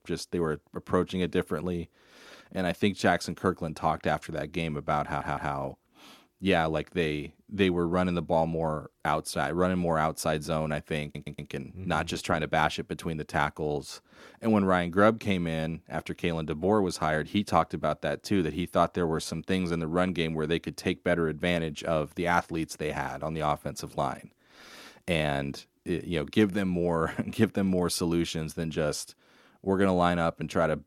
just they were approaching it differently. And I think Jackson Kirkland talked after that game about how, yeah, like they they were running the ball more outside, running more outside zone, I think, and mm-hmm. not just trying to bash it between the tackles. And when Ryan Grubb came in after Kalen DeBoer was hired, he talked about that too. That he thought there were some things in the run game where they could take better advantage of the athletes they had on the offensive line, and. It, you know, give them more give them more solutions than just we're gonna line up and try to